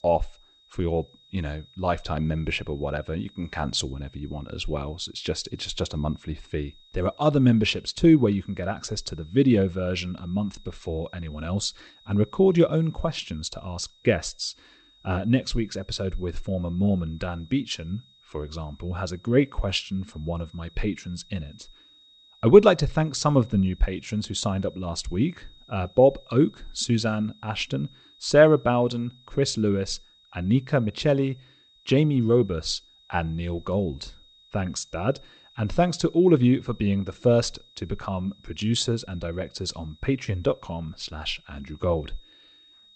off for your you know lifetime membership or whatever you can cancel whenever you want as well so it's just it's just, just a monthly fee there are other memberships too where you can get access to the video version a month before anyone else and record your own questions to ask guests uh, next week's episode with former mormon dan beecham for example has a great question from one of my patrons in it i would like to thank some of the new patrons who signed up last week uh, bob oak suzanne ashton sarah bowden chris lewis anika micheli jamie robus and neil gold thanks dad and thanks to all of you for being the first to become producers and directors on patreon.com slash andrew gold